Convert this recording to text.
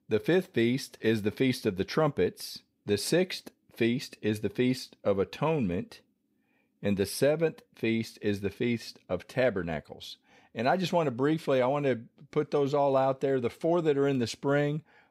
The fifth feast is the feast of the trumpets. The sixth feast is the feast of atonement. And the seventh feast is the feast of tabernacles. And I just want to briefly—I want to put those all out there. The four that are in the spring